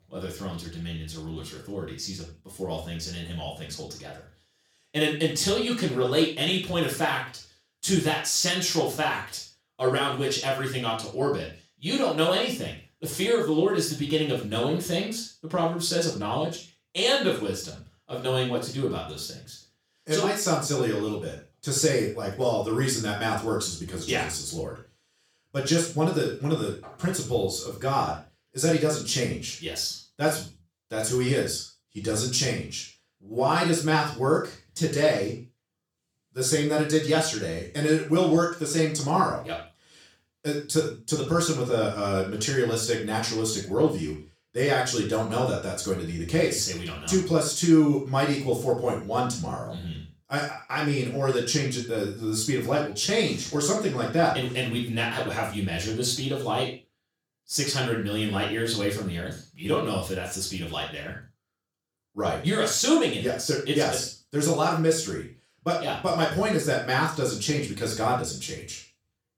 other thrones or dominions or rulers or authorities. he's a before all things, and in him all things hold together. and in, until you can relate any point of fact to that central fact around which everything ought to orbit, you don't know anything. the fear of the lord is the beginning of knowing things. the proverb says of knowledge and of wisdom, of knowing what to do about those things. it so, might sound silly a little bit to say like well the reason that math works is because jesus yeah. is lord but just one of the one of the principles of god is that he doesn't change yes that's that's who he is he doesn't change why does math work today the same that it did yesterday and it will work the same tomorrow yep uh, to to the person with a, a materialistic naturalistic worldview they actually don't know that that's going to be the case they say we don't know 2 plus 2 might equal 4.1 tomorrow Mm-hmm. I, I mean, or the change uh, the speed of light will change, or something like that. And, and we've not, have you measured the speed of light six hundred million light years away from the Earth? You don't know if that's the speed of light there, right? You're assuming it yes, is. There, it's, yes, it's, there's a lot of mystery. But yeah. but my point is that math doesn't change because God doesn't change.